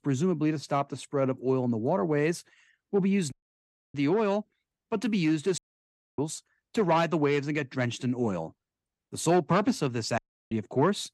presumably to stop the spread of oil in the waterways, will be used the oil, but to be used as noodles to ride the waves and get drenched in oil. The sole purpose of this activity, of course,